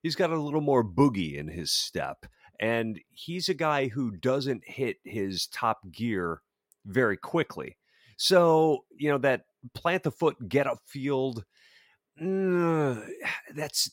He's got a little more boogie in his step, and he's a guy who doesn't hit his top gear very quickly. So you know that plant the foot, get up field. That's